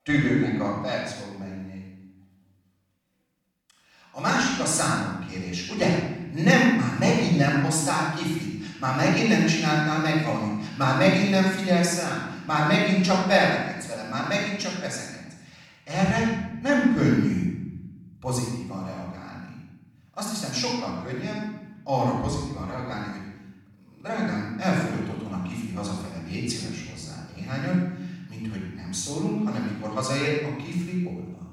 tüdőnek a percvolomennyit. A másik a számonkérés. Ugye, nem, már megint nem hoztál kiflit, már megint nem csináltál meg valamit, már megint nem figyelsz rám, már megint csak perlekedsz velem, már megint csak veszekedsz. Erre nem könnyű pozitívan reagálni. Azt hiszem, sokkal könnyebb arra pozitívan reagálni, hogy drágám, elfogyott otthon a kifli hazafele, légy szíves hozzá néhányat, mint hogy nem szólunk, hanem mikor hazaér, a kifli hol van?